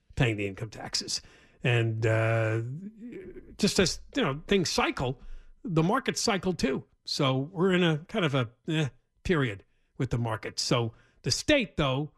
paying the income taxes. And uh, just as you know things cycle, the market cycle too. So we're in a kind of a eh, period with the market. So the state, though,